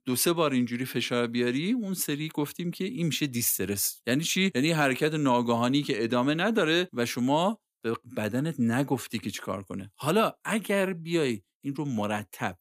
دو سه بار اینجوری فشار بیاری اون سری گفتیم که این میشه دیسترس یعنی چی یعنی حرکت ناگهانی که ادامه نداره و شما به بدنت نگفتی که چیکار کنه حالا اگر بیای این رو مرتب